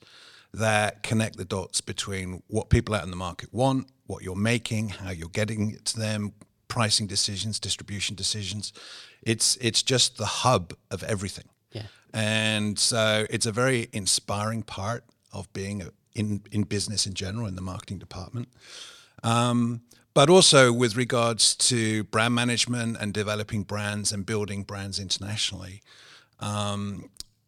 that connect the dots between what people out in the market want, what you're making, how you're getting it to them. Pricing decisions, distribution decisions—it's—it's it's just the hub of everything. Yeah, and so it's a very inspiring part of being in in business in general, in the marketing department. Um, but also with regards to brand management and developing brands and building brands internationally, um,